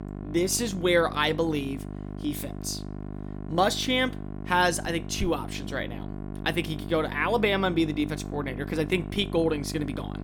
This is where I believe he fits. Muschamp has, I think, two options right now. I think he could go to Alabama and be the defense coordinator because I think Pete Golding is going to be